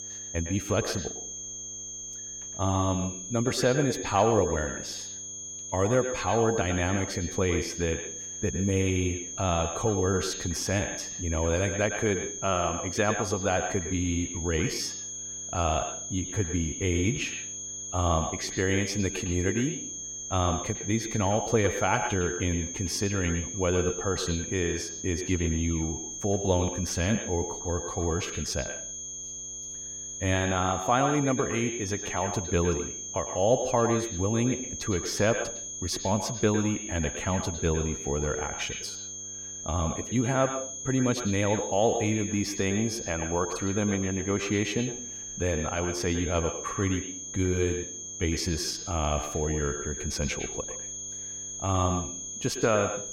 and be flexible. Um, number seven is power awareness. Are there power dynamics in place that that may uh, coerce consent? You know that that could um, examples of that could be race. Uh, it could be age um, experience in the community um, c- these can all play a factor in considering whether the person is is giving you full-blown consent or, or coerced consent and uh, finally number eight is accountability are all parties willing to accept responsibility and accountability for their actions um, if you have pretty much nailed all eight of these things and worked through them in your negotiation then I would say you have a pretty good basis uh, for your your consensual play. Um, just uh,